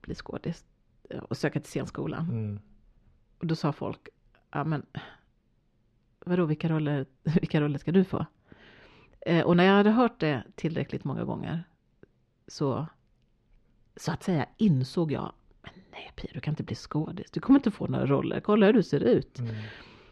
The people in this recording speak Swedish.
bli skådis, och söka till scenskolan. Mm. Och då sa folk. Ja, men, vadå, vilka roller, vilka roller ska du få? Eh, och när jag hade hört det tillräckligt många gånger. Så, så att säga insåg jag. Men Nej, Pia, du kan inte bli skådis. Du kommer inte få några roller. Kolla hur du ser ut.